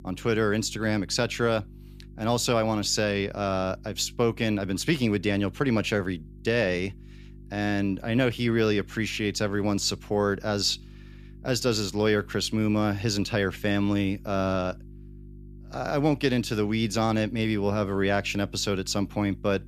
on Twitter, Instagram, etc. And also, I want to say uh, I've spoken. I've been speaking with Daniel pretty much every day, and I know he really appreciates everyone's support, as as does his lawyer, Chris Muma, his entire family. Uh, I won't get into the weeds on it. Maybe we'll have a reaction episode at some point. But